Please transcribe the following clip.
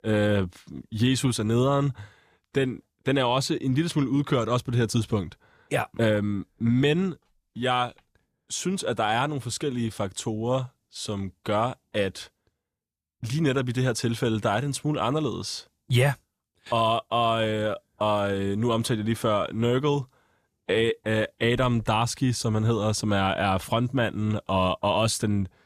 øh, Jesus og nederen, den, den er også en lille smule udkørt, også på det her tidspunkt. Ja. Æm, men jeg synes, at der er nogle forskellige faktorer, som gør, at lige netop i det her tilfælde, der er det en smule anderledes. Ja. Og, og, og, og nu omtalte jeg lige før Nurgle, Adam Darski, som han hedder, som er, er frontmanden og, og også den